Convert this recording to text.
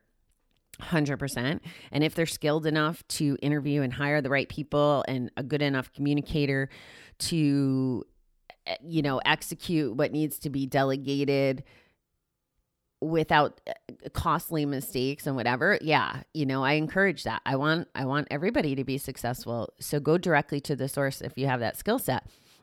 100%. And if they're skilled enough to interview and hire the right people and a good enough communicator to, you know, execute what needs to be delegated without costly mistakes and whatever. Yeah, you know, I encourage that. I want I want everybody to be successful. So go directly to the source if you have that skill set.